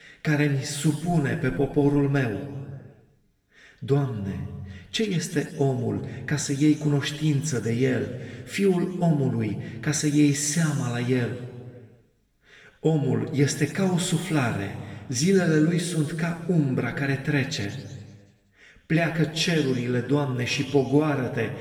care mi supune pe poporul meu. Doamne, ce este omul ca să iei cunoștință de el, fiul omului ca să iei seama la el? Omul este ca o suflare, zilele lui sunt ca umbra care trece. Pleacă cerurile, Doamne, și pogoară-te,